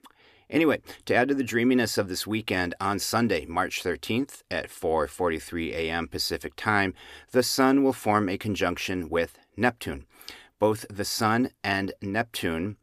anyway to add to the dreaminess of this weekend on sunday march 13th at 4.43 a.m pacific time the sun will form a conjunction with neptune both the sun and neptune